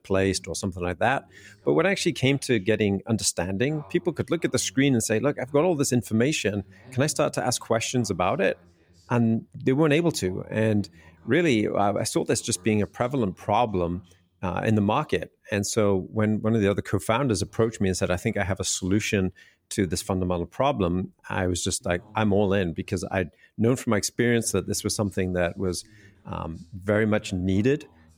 placed or something like that. But when I actually came to getting understanding, people could look at the screen and say, "Look, I've got all this information. Can I start to ask questions about it?" And they weren't able to. And really, uh, I saw this just being a prevalent problem. Uh, in the market and so when one of the other co-founders approached me and said i think i have a solution to this fundamental problem i was just like i'm all in because i'd known from my experience that this was something that was um, very much needed